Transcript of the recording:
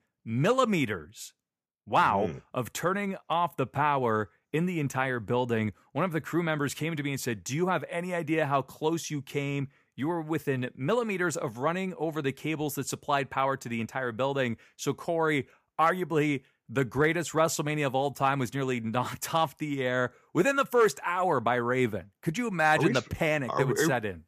millimeters wow mm. of turning off the power in the entire building one of the crew members came to me and said do you have any idea how close you came you were within millimeters of running over the cables that supplied power to the entire building so corey arguably the greatest WrestleMania of all time was nearly knocked off the air within the first hour by Raven. Could you imagine we, the panic are, that are, would are, set in?